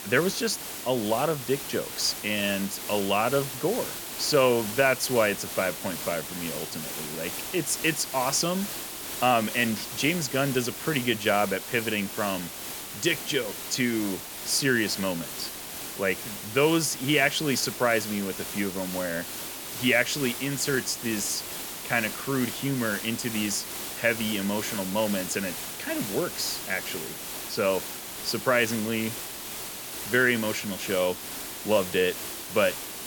There was just a lot of dick jokes and a lot of gore. So that's why it's a five point five for me. Ultimately, like it's it's awesome. Um, and James Gunn does a pretty good job at pivoting from dick joke to serious moment. Like those, he actually surprised me with a few of them where he actually inserts this kind of crude humor into these heavy emotional moments and it kind of works, actually. So, surprisingly, very emotional show. Loved it. But,